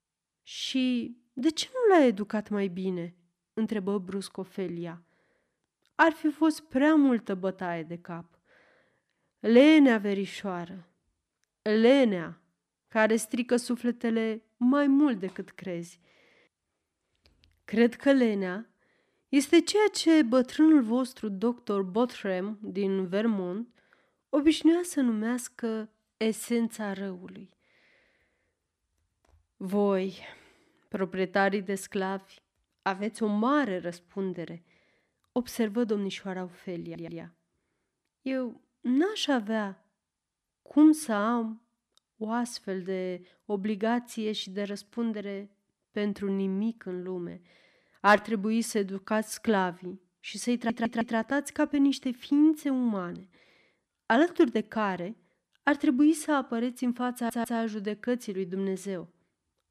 Și de ce nu l a educat mai bine? Întrebă brusc Ofelia. Ar fi fost prea multă bătaie de cap. Lenea verișoară! lenea care strică sufletele mai mult decât crezi. Cred că lenea este ceea ce bătrânul vostru, doctor Botrem din Vermont, obișnuia să numească esența răului. Voi, proprietarii de sclavi, aveți o mare răspundere, observă domnișoara Ofelia. Eu n-aș avea cum să am o astfel de obligație și de răspundere pentru nimic în lume. Ar trebui să educați sclavii și să-i tratați ca pe niște ființe umane, alături de care ar trebui să apăreți în fața judecății lui Dumnezeu.